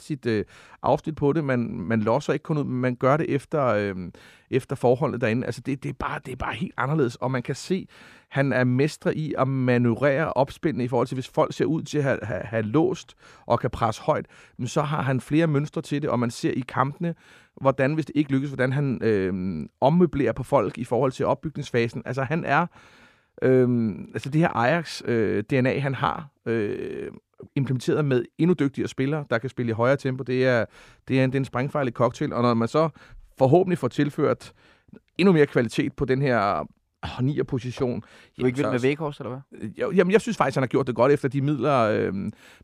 sit øh, afsnit på det. Man, man låser ikke kun ud, men man gør det efter øh, efter forholdet derinde. Altså, det, det, er bare, det er bare helt anderledes. Og man kan se, han er mestre i at manøvrere opspændende i forhold til, hvis folk ser ud til at have, have, have låst og kan præ- Højt, men så har han flere mønstre til det, og man ser i kampene, hvordan hvis det ikke lykkes, hvordan han øh, omøblerer på folk i forhold til opbygningsfasen. Altså han er øh, altså, det her Ajax øh, DNA han har øh, implementeret med endnu dygtigere spillere, der kan spille i højere tempo. Det er, det er en den cocktail, og når man så forhåbentlig får tilført endnu mere kvalitet på den her og ni er position. Jamen, du ikke vide, så, med Vekhorst, eller hvad? Jamen, jeg synes faktisk, at han har gjort det godt efter de midler, øh,